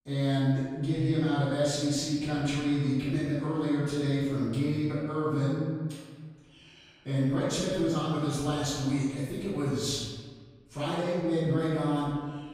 And get him out of SEC country, the commitment earlier today from Gabe Irvin. And Greg Smith was on with us last week. I think it was Friday. We had Greg on.